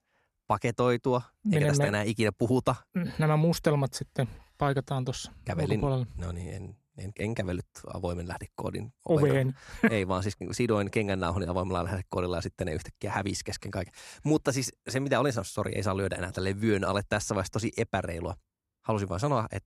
paketoitua, eikä Mene tästä enää me... ikinä puhuta. N- nämä mustelmat sitten tuossa. Kävelin, no niin, en, en, en, kävellyt avoimen lähdekoodin oveen. Ove. Ei vaan siis sidoin kengän nauhoin niin avoimella lähdekoodilla ja sitten ne yhtäkkiä hävisi kesken kaiken. Mutta siis se mitä olin sanonut, sorry, ei saa lyödä enää tälle vyön alle tässä vaiheessa tosi epäreilua. Halusin vain sanoa,